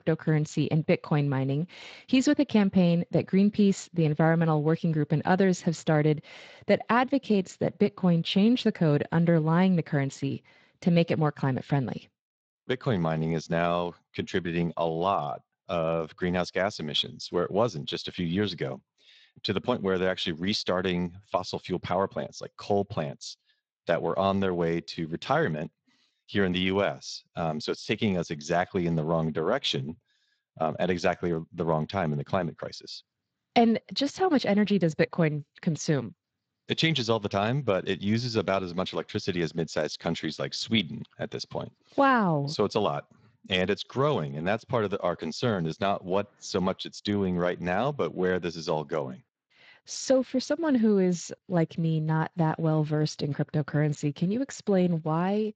and Bitcoin mining. He's with a campaign that Greenpeace, the environmental working group, and others have started that advocates that Bitcoin change the code underlying the currency to make it more climate friendly. Bitcoin mining is now contributing a lot of greenhouse gas emissions, where it wasn't just a few years ago, to the point where they're actually restarting fossil fuel power plants, like coal plants. That were on their way to retirement here in the US. Um, so it's taking us exactly in the wrong direction um, at exactly the wrong time in the climate crisis. And just how much energy does Bitcoin consume? It changes all the time, but it uses about as much electricity as mid sized countries like Sweden at this point. Wow. So it's a lot and it's growing. And that's part of the, our concern is not what so much it's doing right now, but where this is all going. So, for someone who is like me, not that well versed in cryptocurrency, can you explain why